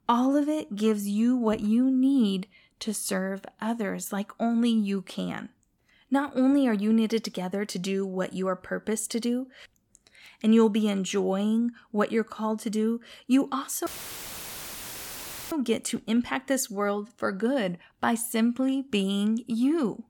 all of it gives you what you need to serve others like only you can. Not only are you knitted together to do what you are purposed to do, and you'll be enjoying what you're called to do, you also get to impact this world for good by simply being you.